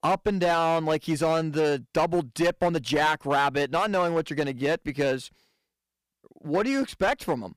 up and down, like he's on the double dip on the jackrabbit, not knowing what you're going to get because what do you expect from him?